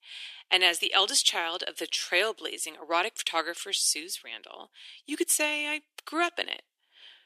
And as the eldest child of the trailblazing erotic photographer Suze Randall, you could say I grew up in it.